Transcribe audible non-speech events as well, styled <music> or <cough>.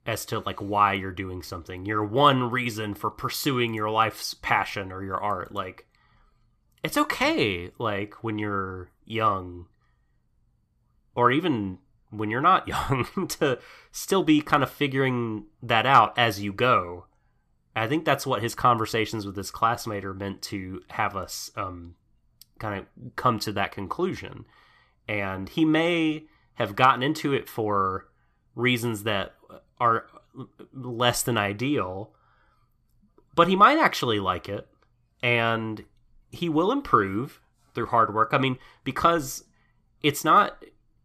as to like why you're doing something, you're one reason for pursuing your life's passion or your art. Like, it's okay, like when you're young, or even when you're not young, <laughs> to still be kind of figuring that out as you go. I think that's what his conversations with his classmate are meant to have us, um, kind of come to that conclusion. And he may have gotten into it for reasons that are less than ideal but he might actually like it and he will improve through hard work i mean because it's not